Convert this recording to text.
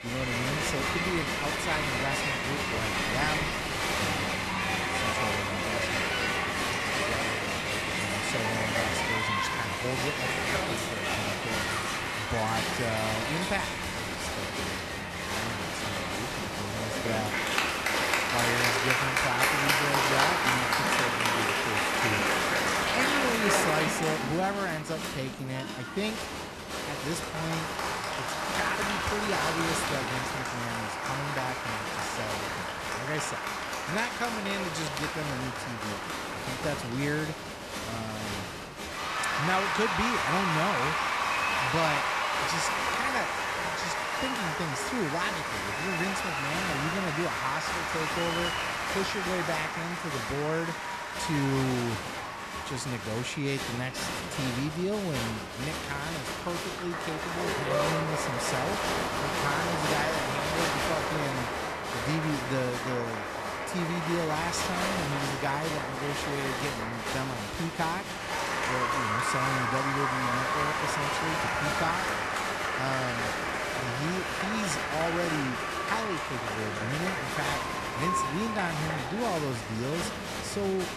You know what I mean? So it could be an outside investment group like them or, you know, some sort of investment group that puts together, you know, several investors and just kind of holds it like Anthem for example bought uh, Impact. They're just like in a, you know, an investment group in a business that acquires different properties like that and that could certainly be the case too any way you slice it, whoever ends up taking it, i think at this point it's got to be pretty obvious that vince mcmahon is coming back in to sell the company. like i said, he's not coming in to just get them a new tv deal. i think that's weird. Um, now it could be, i don't know, but just kind of just thinking things through logically, if you're vince mcmahon, are you going to do a hostile takeover, push your way back into the board to. Just negotiate the next TV deal when Nick Khan is perfectly capable of handling this himself. Nick Khan was the guy that handled the fucking the DV the, the TV deal last time, and he was the guy that negotiated getting them on Peacock, you know, selling the WWE network essentially to Peacock. Um he he's already highly capable of doing it. In fact, Vince leaned on him to do all those deals. So